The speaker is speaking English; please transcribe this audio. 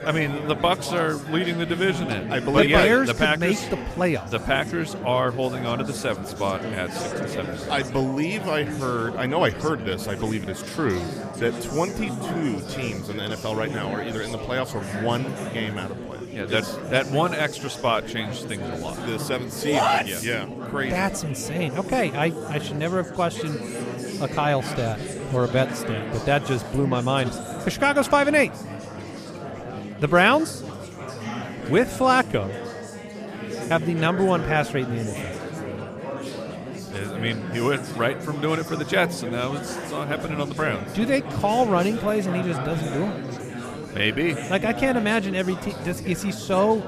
I mean, the Bucks are leading the division at I, I believe but but yeah, Bears the, could Packers, make the playoffs. The Packers are holding on to the 7th spot at 6 and 7 right I now. I believe I heard I know I heard this. I believe it is true. That twenty-two teams in the NFL right now are either in the playoffs or one game out of the playoffs. Yeah, that's that one extra spot changed things a lot. The seventh seed, yes. yeah, crazy. That's insane. Okay, I I should never have questioned a Kyle stat or a bet stat, but that just blew my mind. Because Chicago's five and eight. The Browns, with Flacco, have the number one pass rate in the NFL i mean he went right from doing it for the jets and now it's all happening on the browns do they call running plays and he just doesn't do them maybe like i can't imagine every team does, is he so